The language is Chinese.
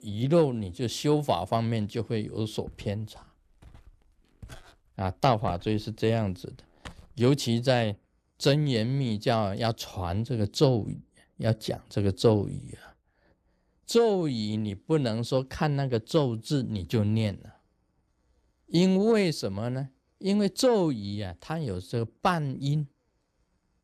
遗漏你就修法方面就会有所偏差。啊，道法最是这样子的，尤其在真言密教要传这个咒语，要讲这个咒语啊，咒语你不能说看那个咒字你就念了，因为什么呢？因为咒语啊，它有这个半音